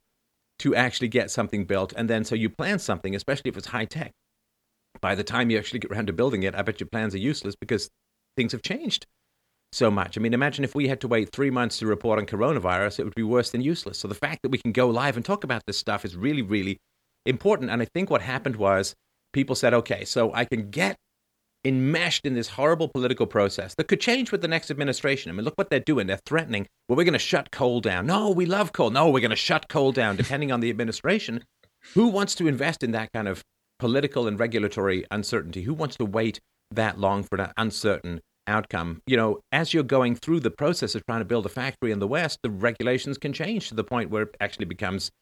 to actually get something built, and then so you plan something, especially if it's high tech. By the time you actually get around to building it, I bet your plans are useless because things have changed. So much. I mean, imagine if we had to wait three months to report on coronavirus, it would be worse than useless. So, the fact that we can go live and talk about this stuff is really, really important. And I think what happened was people said, okay, so I can get enmeshed in this horrible political process that could change with the next administration. I mean, look what they're doing. They're threatening, well, we're going to shut coal down. No, we love coal. No, we're going to shut coal down, depending on the administration. Who wants to invest in that kind of political and regulatory uncertainty? Who wants to wait that long for an uncertain? Outcome. You know, as you're going through the process of trying to build a factory in the West, the regulations can change to the point where it actually becomes